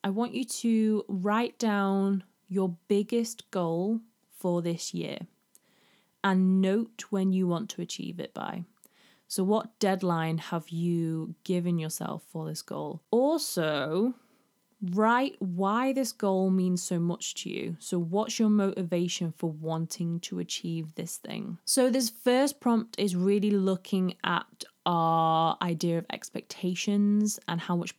I want you to write down your biggest goal for this year and note when you want to achieve it by. So, what deadline have you given yourself for this goal? Also, write why this goal means so much to you. So, what's your motivation for wanting to achieve this thing? So, this first prompt is really looking at Our idea of expectations and how much